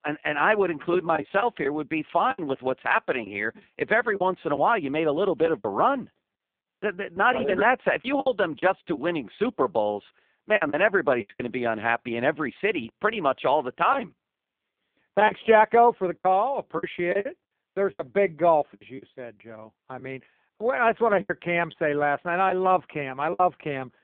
and, and I would include myself here, would be fine with what's happening here if every once in a while you made a little bit of a run. Th- th- not I even that. If you hold them just to winning Super Bowls, man, then everybody's going to be unhappy in every city pretty much all the time. Thanks, Jacko, for the call. Appreciate it. There's a big gulf, as you said, Joe. I mean,. Well, that's what I hear Cam say last night. I love Cam. I love Cam.